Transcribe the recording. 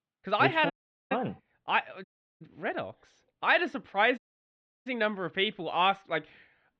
because I had a, I Redox. I had a surprising number of people ask, like